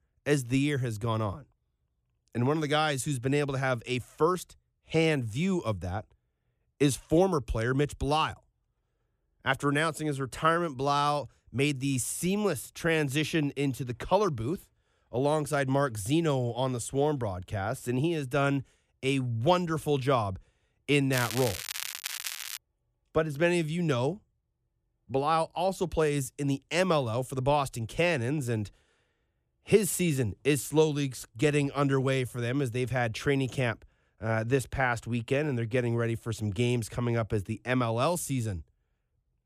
as the year has gone on. And one of the guys who's been able to have a first hand view of that is former player Mitch Blyle. After announcing his retirement, Belial made the seamless transition into the color booth alongside Mark Zeno on the Swarm broadcast, and he has done a wonderful job in that role, but as many of you know, Belial also plays in the MLL for the Boston Cannons, and his season is slowly getting underway for them as they've had training camp uh, this past weekend, and they're getting ready for some games coming up as the MLL season